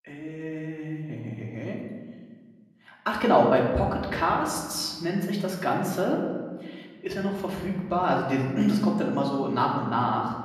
Äh, Ach genau, bei Pocket Casts nennt sich das Ganze ist er noch verfügbar, also die, das kommt dann immer so nach und nach.